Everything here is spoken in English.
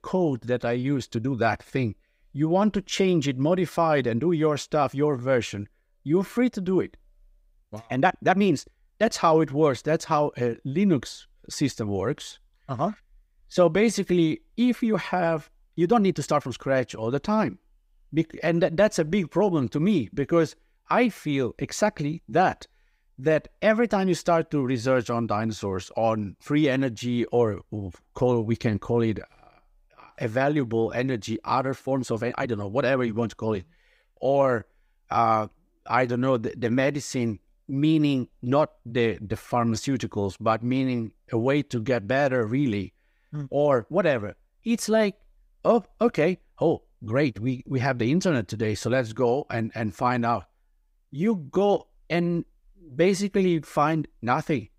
code that I use to do that thing, you want to change it, modify it, and do your stuff, your version. You're free to do it. Wow. and that, that means that's how it works that's how a linux system works uh-huh. so basically if you have you don't need to start from scratch all the time and that's a big problem to me because i feel exactly that that every time you start to research on dinosaurs on free energy or we'll call we can call it uh, a valuable energy other forms of i don't know whatever you want to call it or uh, I don't know, the, the medicine, meaning not the, the pharmaceuticals, but meaning a way to get better, really, mm. or whatever. It's like, oh, okay. Oh, great. We, we have the internet today. So let's go and, and find out. You go and basically find nothing.